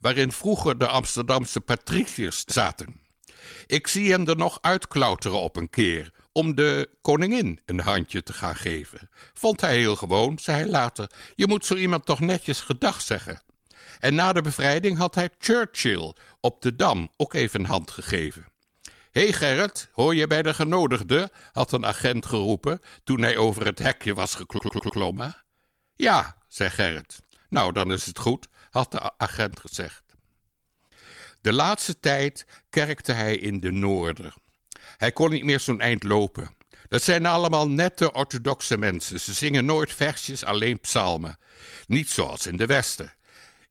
waarin vroeger de Amsterdamse patriciërs zaten. Ik zie hem er nog uitklauteren op een keer om de koningin een handje te gaan geven. Vond hij heel gewoon, zei hij later. Je moet zo iemand toch netjes gedag zeggen. En na de bevrijding had hij Churchill op de dam ook even een hand gegeven. Hé Gerrit, hoor je bij de genodigden? had een agent geroepen toen hij over het hekje was geklommen. Ja, zei Gerrit. Nou, dan is het goed, had de agent gezegd. De laatste tijd kerkte hij in de Noorder. Hij kon niet meer zo'n eind lopen. Dat zijn allemaal nette orthodoxe mensen. Ze zingen nooit versjes, alleen psalmen. Niet zoals in de Westen.